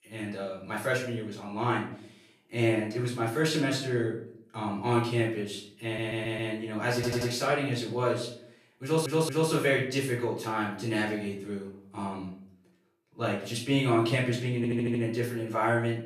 and uh, my freshman year was online and it was my first semester um on campus and you know as exciting as it was it was also a very difficult time to navigate through um like just being on campus being in a different environment